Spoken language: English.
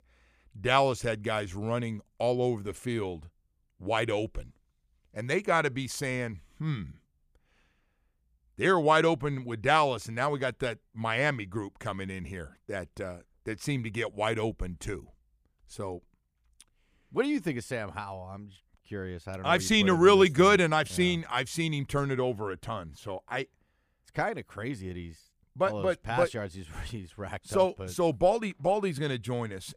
Dallas had guys running all over the field wide open. And they got to be saying, "Hmm. They're wide open with Dallas and now we got that Miami group coming in here that uh, that seemed to get wide open too." So, what do you think of Sam Howell? I'm just curious. I don't know. I've seen a really good team. and I've yeah. seen I've seen him turn it over a ton. So, I Kind of crazy that he's but all those but pass but, yards he's he's racked so, up but. so so Baldi, Baldy Baldy's gonna join us